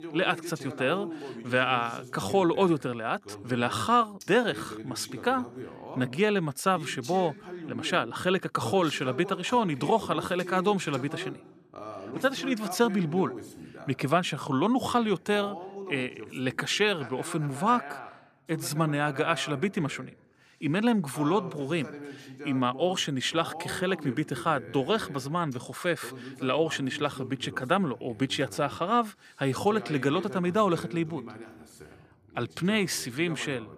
לאט קצת יותר, והכחול עוד יותר לאט, ולאחר דרך מספיקה, נגיע למצב שבו, למשל, החלק הכחול של הביט הראשון ידרוך על החלק האדום של הביט השני. בצד השני יתווצר בלבול, מכיוון שאנחנו לא נוכל יותר... Euh, לקשר באופן מובהק את זמני ההגעה של הביטים השונים. אם אין להם גבולות ברורים, אם האור שנשלח כחלק מביט אחד דורך בזמן וחופף לאור שנשלח בביט שקדם לו, או ביט שיצא אחריו, היכולת לגלות את המידע הולכת לאיבוד. על פני סיבים של